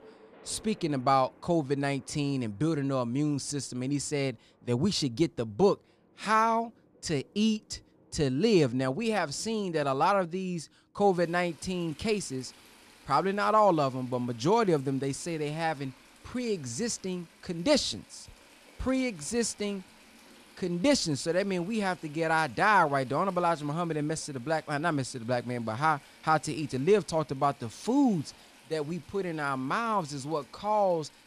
speaking about COVID-19 and building the an immune system. And he said that we should get the book How to Eat. To live now, we have seen that a lot of these COVID nineteen cases, probably not all of them, but majority of them, they say they having pre existing conditions, pre existing conditions. So that means we have to get our diet right. The honorable Elijah Muhammad and Mister the Black Man, not Mister the Black Man, but how how to eat to live talked about the foods that we put in our mouths is what causes